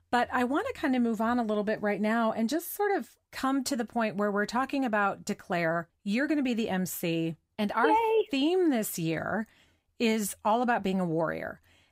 But I want to kind of move on a little bit right now and just sort of come to the point where we're talking about declare you're going to be the MC. And our Yay! theme this year is all about being a warrior.